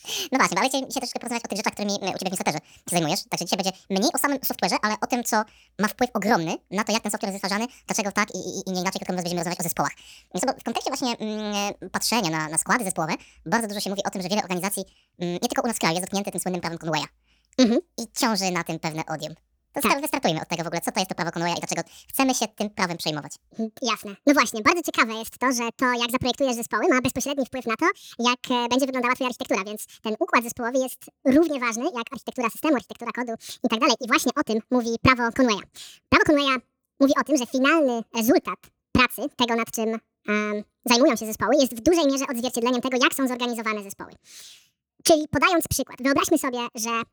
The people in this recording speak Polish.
No właśnie, ale chcielibyśmy dzisiaj troszeczkę porozmawiać o tych rzeczach, którymi u Ciebie w newsletterze się zajmujesz. Także dzisiaj będzie mniej o samym software'ze, ale o tym, co ma wpływ ogromny na to, jak ten software jest wytwarzany, dlaczego tak i, i, i nie inaczej, krótko mówiąc, będziemy rozmawiać o zespołach. W kontekście właśnie patrzenia na, na składy zespołowe bardzo dużo się mówi o tym, że wiele organizacji... Nie tylko u nas w kraju jest dotknięty tym słynnym prawem Conwaya. Mhm. I ciąży na tym pewne odium. To tak. star- wystartujmy od tego w ogóle, co to jest to prawo Conwaya i dlaczego chcemy się tym prawem przejmować. Jasne. No właśnie. Bardzo ciekawe jest to, że to, jak zaprojektujesz zespoły, ma bezpośredni wpływ na to, jak będzie wyglądała Twoja architektura. Więc ten układ zespołowy jest. Równie ważny jak architektura systemu, architektura kodu i tak dalej, i właśnie o tym mówi prawo Conwaya. Prawo Conwaya mówi o tym, że finalny rezultat pracy, tego nad czym um, zajmują się zespoły, jest w dużej mierze odzwierciedleniem tego, jak są zorganizowane zespoły. Czyli podając przykład, wyobraźmy sobie, że